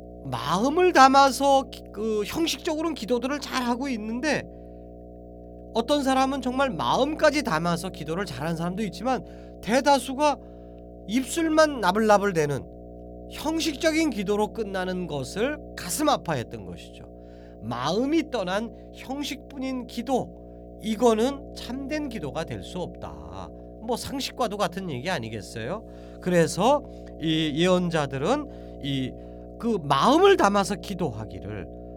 마음을 담아서 그 형식적으로는 기도들을 잘하고 있는데 어떤 사람은 정말 마음까지 담아서 기도를 잘한 사람도 있지만 대다수가 입술만 나불나불대는 형식적인 기도로 끝나는 것을 가슴 아파했던 것이죠. 마음이 떠난 형식뿐인 기도. 이거는 참된 기도가 될수 없다. 뭐, 상식과도 같은 얘기 아니겠어요? 그래서 이 예언자들은 이그 마음을 담아서 기도하기를